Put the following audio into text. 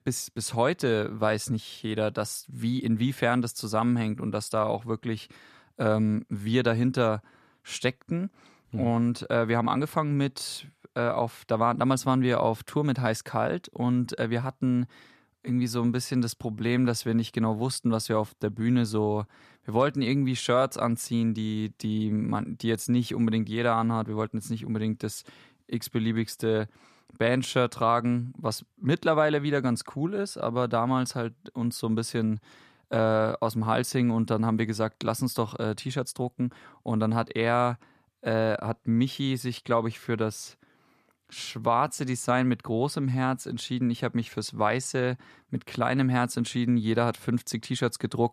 bis, bis heute weiß nicht jeder, dass wie, inwiefern das zusammenhängt und dass da auch wirklich wir dahinter steckten. Mhm. Und äh, wir haben angefangen mit äh, auf da waren, damals waren wir auf Tour mit heiß kalt und äh, wir hatten irgendwie so ein bisschen das Problem, dass wir nicht genau wussten, was wir auf der Bühne so. Wir wollten irgendwie Shirts anziehen, die, die, man, die jetzt nicht unbedingt jeder anhat. Wir wollten jetzt nicht unbedingt das x-beliebigste Bandshirt tragen, was mittlerweile wieder ganz cool ist, aber damals halt uns so ein bisschen aus dem Hals hing und dann haben wir gesagt, lass uns doch äh, T-Shirts drucken. Und dann hat er, äh, hat Michi sich, glaube ich, für das schwarze Design mit großem Herz entschieden. Ich habe mich fürs weiße mit kleinem Herz entschieden. Jeder hat 50 T-Shirts